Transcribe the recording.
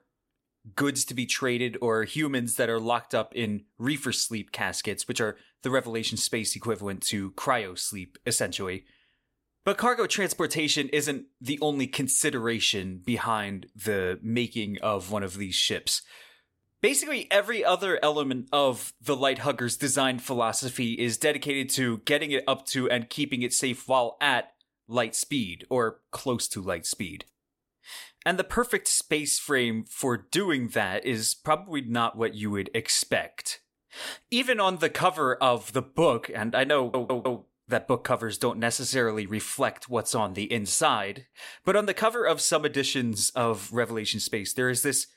goods to be traded or humans that are locked up in reefer sleep caskets, which are the revelation space equivalent to cryo sleep, essentially. But cargo transportation isn't the only consideration behind the making of one of these ships. Basically every other element of the Light Hugger's design philosophy is dedicated to getting it up to and keeping it safe while at light speed or close to light speed. And the perfect space frame for doing that is probably not what you would expect, even on the cover of the book and I know that book covers don't necessarily reflect what's on the inside. But on the cover of some editions of Revelation Space, there is this